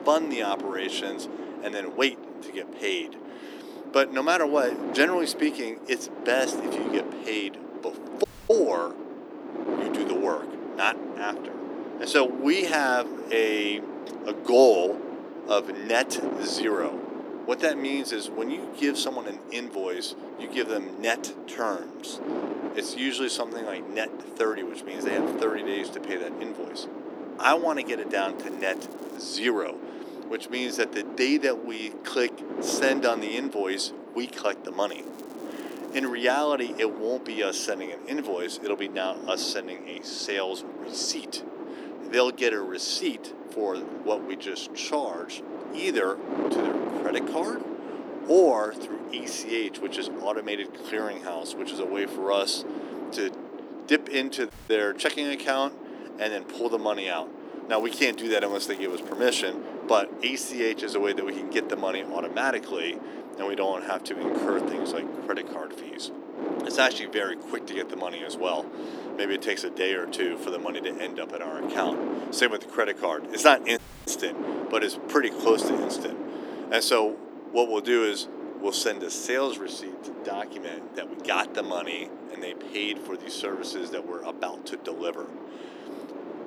fund the operations and then wait to get paid. But no matter what, generally speaking, it's best if you get paid before you do the work, not after. And so we have a, a goal of net zero. What that means is when you give someone an invoice, you give them net terms. It's usually something like net 30, which means they have 30 days to pay that invoice. I wanna get it down to net zero, which means that the day that we click send on the invoice, we collect the money. In reality, it won't be us sending an invoice, it'll be now us sending a sales receipt. They'll get a receipt for what we just charged either. To their credit card or through ACH which is automated clearinghouse, which is a way for us to dip into their checking account and then pull the money out. Now we can't do that unless they give us permission, but ACH is a way that we can get the money automatically and we don't have to incur things like credit card fees. It's actually very quick to get the money as well. Maybe it takes a day or two for the money to end up at our account. Same with the credit card. It's not instant, but it's pretty close to instant. And so, what we'll do is we'll send a sales receipt to document that we got the money and they paid for these services that we're about to deliver.